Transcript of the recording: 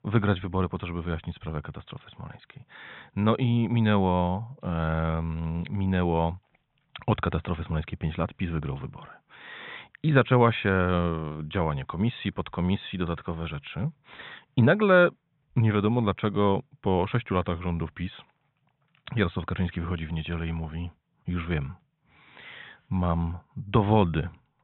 wygrać wybory po to, żeby wyjaśnić sprawę katastrofy smoleńskiej. No i minęło, minęło od katastrofy smoleńskiej 5 lat, PiS wygrał wybory. I zaczęło się działanie komisji, podkomisji dodatkowe rzeczy i nagle nie wiadomo dlaczego po sześciu latach rządów PiS Jarosław Kaczyński wychodzi w niedzielę i mówi: Już wiem. Mam dowody,